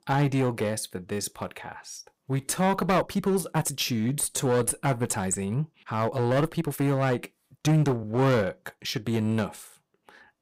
ideal guest for this podcast. We talk about people's attitudes towards advertising, how a lot of people feel like doing the work should be enough